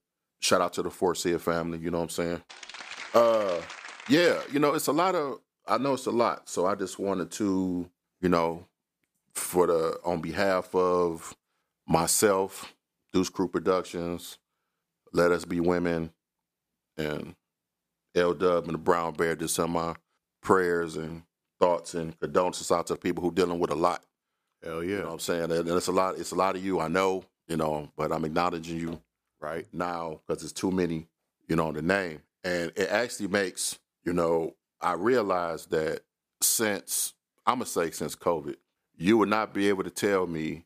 shout out to the Four forsyth family you know what i'm saying uh yeah you know it's a lot of I know it's a lot, so I just wanted to, you know, for the on behalf of myself, Deuce Crew Productions, Let Us Be Women, and L Dub and the Brown Bear just some my prayers and thoughts and condolences out to people who dealing with a lot. Hell yeah. You know what I'm saying? And it's a lot it's a lot of you, I know, you know, but I'm acknowledging you right now because it's too many, you know, on the name. And it actually makes, you know, I realized that since I'm gonna say since COVID, you would not be able to tell me